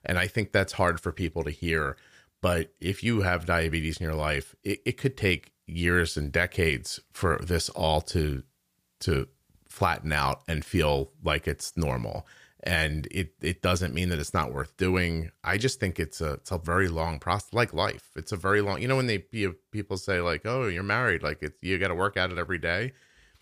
and i think that's hard for people to hear but if you have diabetes in your life it, it could take years and decades for this all to to flatten out and feel like it's normal and it it doesn't mean that it's not worth doing. I just think it's a it's a very long process like life. It's a very long. You know when they you, people say like, "Oh, you're married, like it's, you got to work at it every day."